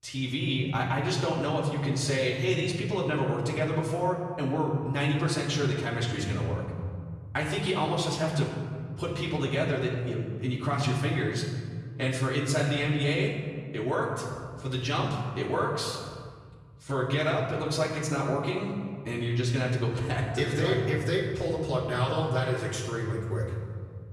TV, I, I just don't know if you can say, hey, these people have never worked together before, and we're ninety percent sure the chemistry is going to work. I think you almost just have to put people together that you and you cross your fingers. And for Inside the NBA, it worked. For the Jump, it works. For Get Up, it looks like it's not working. And you're just gonna have to go back to the drawing board. If they if they pull the plug now, though, that is extremely quick.